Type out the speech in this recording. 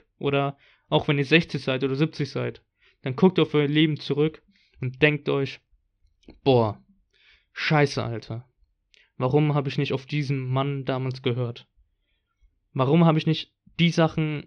Oder auch wenn ihr 60 seid oder 70 seid, dann guckt auf euer Leben zurück und denkt euch, boah, scheiße, Alter, warum hab ich nicht auf diesen Mann damals gehört? Warum habe ich nicht die Sachen.